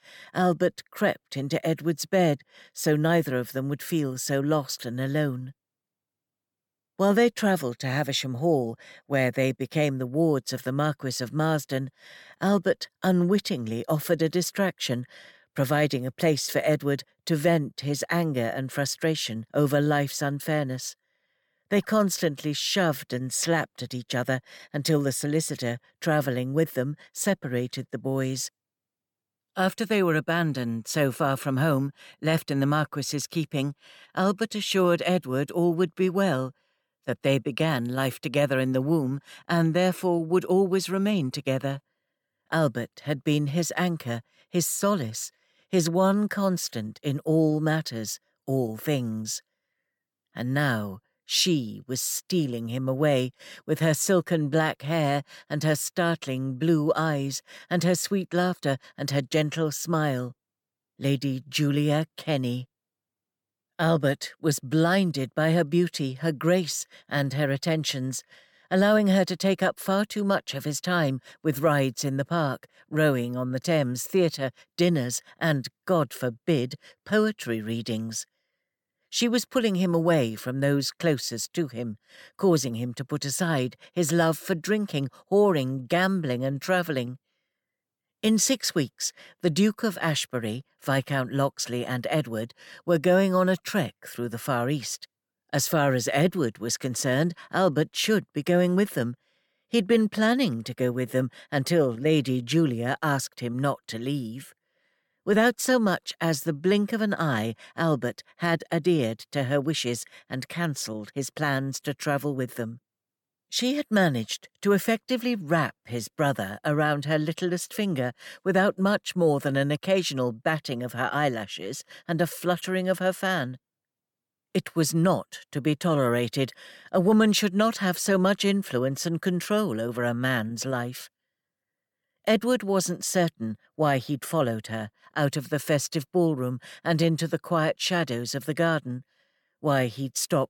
Albert crept into Edward's bed so neither of them would feel so lost and alone while they travelled to Havisham Hall where they became the wards of the Marquis of Marsden. Albert unwittingly offered a distraction. Providing a place for Edward to vent his anger and frustration over life's unfairness. They constantly shoved and slapped at each other until the solicitor, travelling with them, separated the boys. After they were abandoned, so far from home, left in the Marquis's keeping, Albert assured Edward all would be well, that they began life together in the womb, and therefore would always remain together. Albert had been his anchor, his solace. His one constant in all matters, all things. And now she was stealing him away, with her silken black hair and her startling blue eyes, and her sweet laughter and her gentle smile. Lady Julia Kenny. Albert was blinded by her beauty, her grace, and her attentions. Allowing her to take up far too much of his time with rides in the park, rowing on the Thames Theatre, dinners, and, God forbid, poetry readings. She was pulling him away from those closest to him, causing him to put aside his love for drinking, whoring, gambling, and travelling. In six weeks, the Duke of Ashbury, Viscount Locksley, and Edward were going on a trek through the Far East. As far as Edward was concerned, Albert should be going with them; he had been planning to go with them until Lady Julia asked him not to leave. Without so much as the blink of an eye, Albert had adhered to her wishes and cancelled his plans to travel with them. She had managed to effectively wrap his brother around her littlest finger, without much more than an occasional batting of her eyelashes and a fluttering of her fan. It was not to be tolerated. A woman should not have so much influence and control over a man's life. Edward wasn't certain why he'd followed her out of the festive ballroom and into the quiet shadows of the garden, why he'd